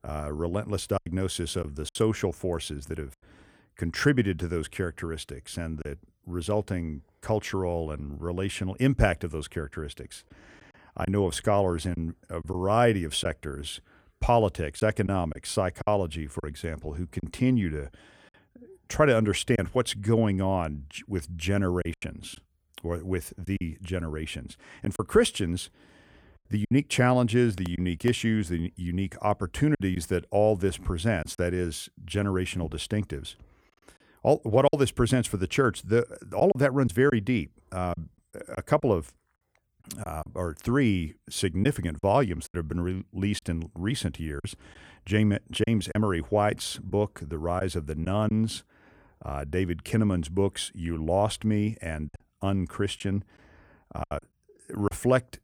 uh, relentless diagnosis of the social forces that have contributed to those characteristics and the resulting cultural and relational impact of those characteristics. i know of scholars in a variety of sectors, politics, economics, psychology, for example, who continue to try to understand what's going on with generations. With the generations. And for Christians, the unique challenges, the unique issues, the unique opportunities that all this presents that is, generational distinctives what all this presents for the church, all of that runs very deep. Uh, A couple of uh, or three significant volumes that have been released in recent years James James Emery White's book, The Rise of the Nuns, uh, David Kinneman's books, You Lost Me, and Unchristian uh, reflect